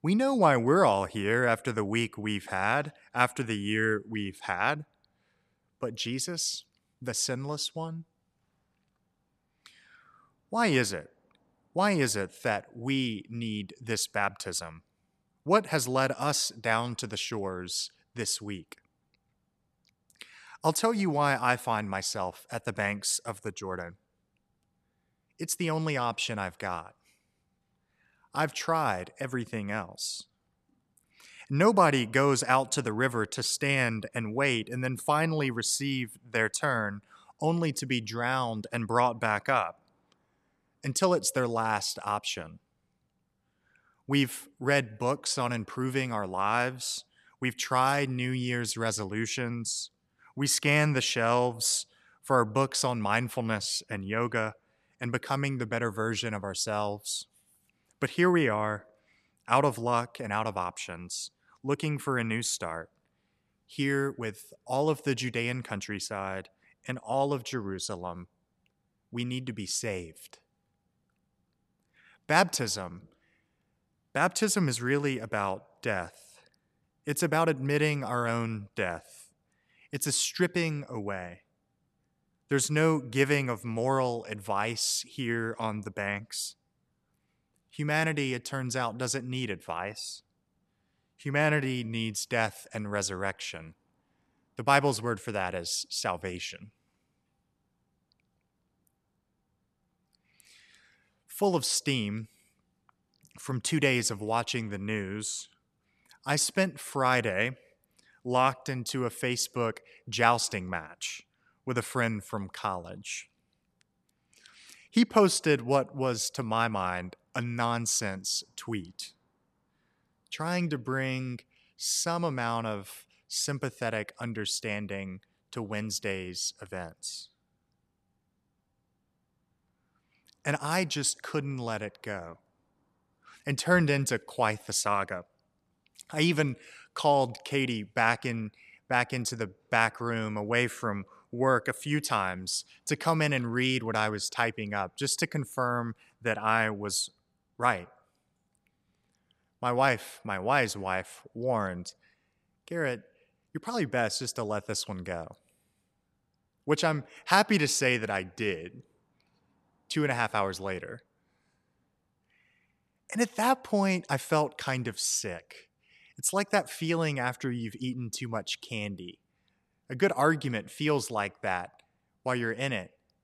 We know why we're all here after the week we've had, after the year we've had, but Jesus, the sinless one? Why is it? Why is it that we need this baptism? What has led us down to the shores this week? I'll tell you why I find myself at the banks of the Jordan. It's the only option I've got. I've tried everything else. Nobody goes out to the river to stand and wait and then finally receive their turn, only to be drowned and brought back up until it's their last option we've read books on improving our lives we've tried new year's resolutions we scanned the shelves for our books on mindfulness and yoga and becoming the better version of ourselves but here we are out of luck and out of options looking for a new start here with all of the judean countryside and all of jerusalem we need to be saved baptism Baptism is really about death. It's about admitting our own death. It's a stripping away. There's no giving of moral advice here on the banks. Humanity, it turns out, doesn't need advice. Humanity needs death and resurrection. The Bible's word for that is salvation. Full of steam. From two days of watching the news, I spent Friday locked into a Facebook jousting match with a friend from college. He posted what was, to my mind, a nonsense tweet, trying to bring some amount of sympathetic understanding to Wednesday's events. And I just couldn't let it go. And turned into quite the saga. I even called Katie back, in, back into the back room away from work a few times to come in and read what I was typing up, just to confirm that I was right. My wife, my wise wife, warned Garrett, you're probably best just to let this one go, which I'm happy to say that I did. Two and a half hours later, and at that point, I felt kind of sick. It's like that feeling after you've eaten too much candy. A good argument feels like that while you're in it,